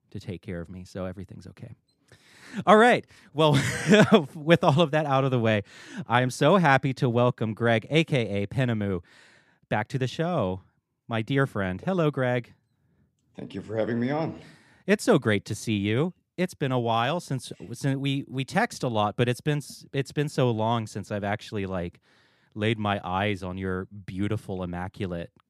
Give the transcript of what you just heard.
to take care of me, so everything's okay all right well with all of that out of the way i am so happy to welcome greg aka penamu back to the show my dear friend hello greg thank you for having me on it's so great to see you it's been a while since, since we, we text a lot but it's been, it's been so long since i've actually like laid my eyes on your beautiful immaculate